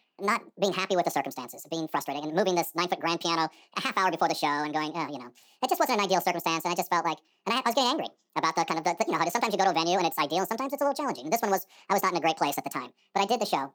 not being happy with the circumstances being frustrating and moving this nine foot grand piano a half hour before the show and going oh, you know it just wasn't an ideal circumstance and i just felt like and i, had, I was getting angry about the kind of the, the, you know, how to sometimes you go to a venue and it's ideal, and sometimes it's a little challenging. And This one was, I was not in a great place at the time, but I did the show.